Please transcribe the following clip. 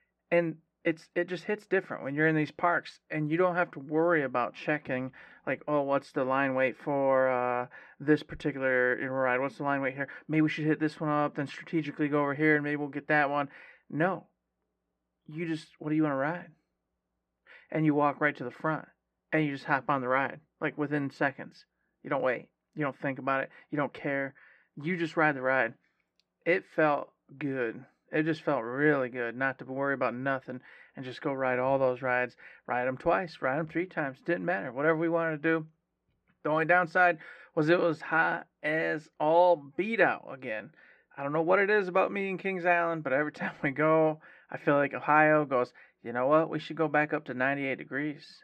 and it's it just hits different when you're in these parks and you don't have to worry about checking like, oh, what's the line weight for uh, this particular ride? What's the line weight here? Maybe we should hit this one up, then strategically go over here, and maybe we'll get that one. No, you just what do you want to ride? And you walk right to the front and you just hop on the ride like within seconds. You don't wait, you don't think about it, you don't care. You just ride the ride. It felt good, it just felt really good not to worry about nothing and just go ride all those rides, ride them twice, ride them three times. Didn't matter, whatever we wanted to do. The only downside was it was hot as all beat out again. I don't know what it is about me and Kings Island, but every time we go, I feel like Ohio goes. You know what? We should go back up to ninety-eight degrees